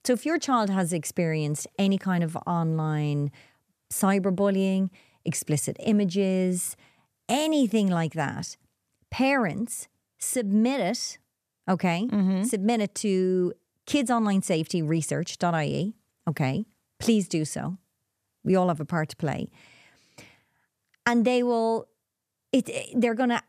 So, if your child has experienced any kind of online cyberbullying, explicit images, anything like that, parents submit it, okay? Mm-hmm. Submit it to kidsonlinesafetyresearch.ie, okay? Please do so. We all have a part to play. And they will, it, it, they're going to